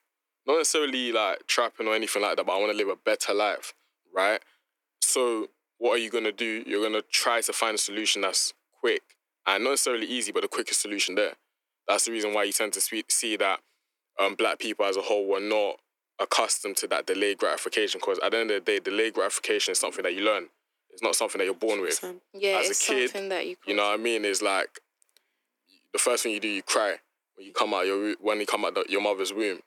not necessarily like trapping or anything like that, but I want to live a better life, right? So, what are you going to do? You're going to try to find a solution that's quick and not necessarily easy, but the quickest solution there. That's the reason why you tend to see that um, black people as a whole were not accustomed to that delayed gratification. Because at the end of the day, delayed gratification is something that you learn, it's not something that you're born with. Yeah, as it's a kid, you, you know what I mean? It's like the first thing you do, you cry when you come out of your, when you come out the, your mother's womb